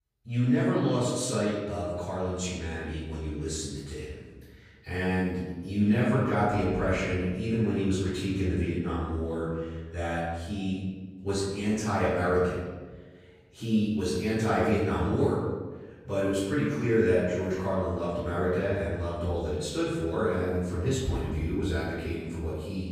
you never lost sight of carlin's humanity when you listened to him and you never got the impression even when he was critiquing the vietnam war that he was anti-american he was anti-vietnam war but it was pretty clear that george carlin loved america and loved all that it stood for and from his point of view was advocating for what he